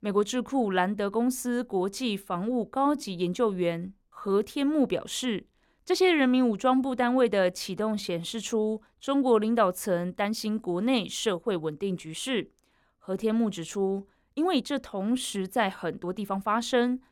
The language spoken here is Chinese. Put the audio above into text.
美国智库兰德公司国际防务高级研究员何天木表示，这些人民武装部单位的启动显示出中国领导层担心国内社会稳定局势。何天木指出，因为这同时在很多地方发生